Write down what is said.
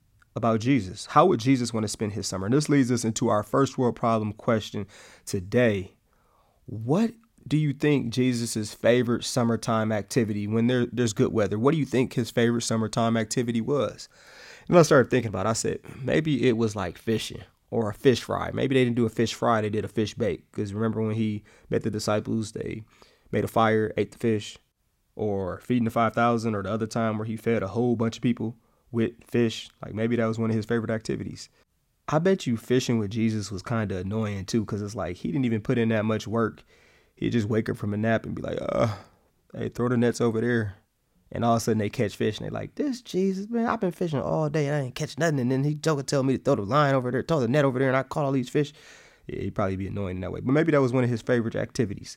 about Jesus. How would Jesus want to spend his summer? And this leads us into our first world problem question today. What do you think Jesus's favorite summertime activity when there there's good weather? What do you think his favorite summertime activity was? And I started thinking about it. I said, maybe it was like fishing or a fish fry. Maybe they didn't do a fish fry, they did a fish bake. Because remember when he met the disciples, they made a fire, ate the fish, or feeding the 5,000, or the other time where he fed a whole bunch of people with fish. Like maybe that was one of his favorite activities. I bet you fishing with Jesus was kind of annoying too, because it's like he didn't even put in that much work he just wake up from a nap and be like, uh, hey, throw the nets over there. And all of a sudden they catch fish and they're like, this Jesus, man, I've been fishing all day and I ain't catch nothing. And then he'd tell me to throw the line over there, throw the net over there and I caught all these fish. Yeah, he'd probably be annoying in that way. But maybe that was one of his favorite activities.